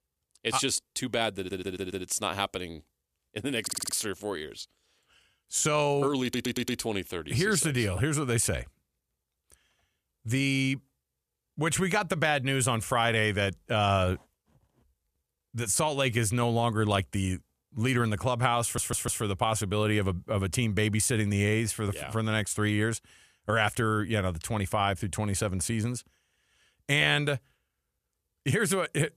it's just too bad that it's not happening in the next 3 or 4 years. So early 2030s. Here's he the deal. Here's what they say. The which we got the bad news on Friday that uh that Salt Lake is no longer like the leader in the clubhouse for the possibility of a of a team babysitting the A's for the yeah. f- for the next 3 years or after, you know, the 25 through 27 seasons. And here's what it,